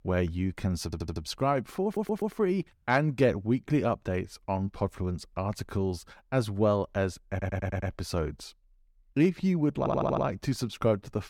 where you can subscribe for free and get weekly updates on Podfluence articles as well as episodes. If you would like to subscribe to the